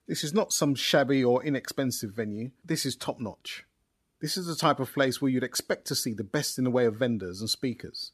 This is not some shabby or inexpensive venue, this is top notch. This is the type of place where you'd expect to see the best in the way of vendors and speakers,